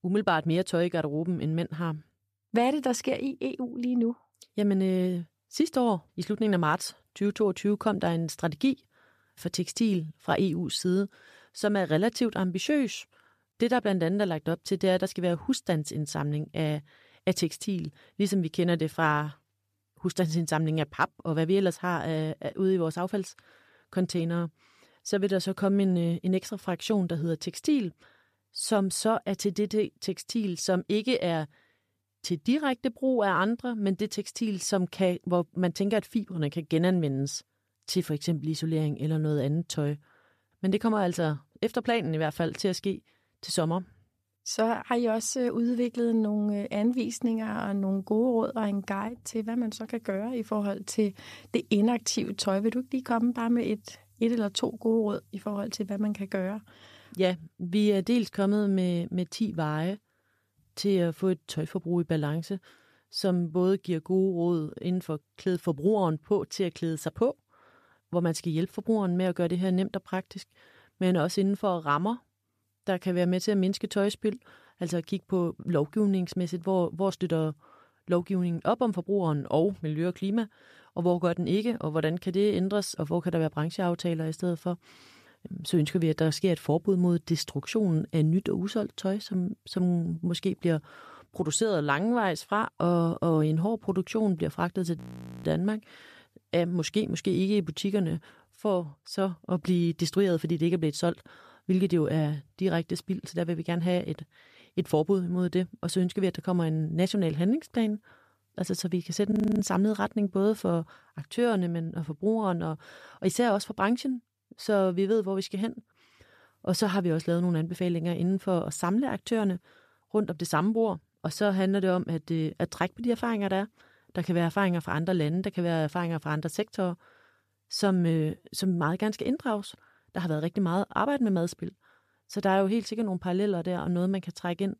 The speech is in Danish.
Umiddelbart mere tøj i garderoben, end mænd har. Hvad er det, der sker i EU lige nu? Jamen øh, sidste år, i slutningen af marts 2022, kom der en strategi for tekstil fra EU's side, som er relativt ambitiøs. Det, der blandt andet er lagt op til, det er, at der skal være husstandsindsamling af, af tekstil. Ligesom vi kender det fra husstandsindsamling af pap, og hvad vi ellers har af, af, ude i vores affaldskontainere. Så vil der så komme en, øh, en ekstra fraktion, der hedder tekstil, som så er til det tekstil, som ikke er til direkte brug af andre, men det tekstil, som kan, hvor man tænker, at fiberne kan genanvendes til for eksempel isolering eller noget andet tøj. Men det kommer altså efter planen i hvert fald til at ske til sommer. Så har I også udviklet nogle anvisninger og nogle gode råd og en guide til, hvad man så kan gøre i forhold til det inaktive tøj. Vil du ikke lige komme bare med et, et eller to gode råd i forhold til, hvad man kan gøre? Ja, vi er dels kommet med, med 10 veje til at få et tøjforbrug i balance, som både giver gode råd inden for at klæde forbrugeren på til at klæde sig på, hvor man skal hjælpe forbrugeren med at gøre det her nemt og praktisk, men også inden for rammer, der kan være med til at mindske tøjspil, altså at kigge på lovgivningsmæssigt, hvor, hvor støtter lovgivningen op om forbrugeren og miljø og klima, og hvor gør den ikke, og hvordan kan det ændres, og hvor kan der være brancheaftaler i stedet for så ønsker vi, at der sker et forbud mod destruktionen af nyt og usoldt tøj, som, som, måske bliver produceret langvejs fra, og, og, en hård produktion bliver fragtet til Danmark, af måske, måske ikke i butikkerne, for så at blive destrueret, fordi det ikke er blevet solgt, hvilket jo er direkte spild, så der vil vi gerne have et, et forbud imod det. Og så ønsker vi, at der kommer en national handlingsplan, altså, så vi kan sætte en samlet retning både for aktørerne men og forbrugeren, og, og især også for branchen, så vi ved, hvor vi skal hen. Og så har vi også lavet nogle anbefalinger inden for at samle aktørerne rundt om det samme bord. Og så handler det om at, at trække på de erfaringer, der Der kan være erfaringer fra andre lande, der kan være erfaringer fra andre sektorer, som, som meget gerne skal inddrages. Der har været rigtig meget arbejde med madspil. Så der er jo helt sikkert nogle paralleller der, og noget man kan trække ind